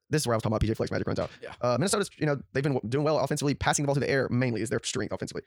This is where I was talking about PJ Flex Magic runs out. Yeah. Uh, Minnesota's. You know they've been w- doing well offensively, passing the ball through the air mainly is their strength offensively.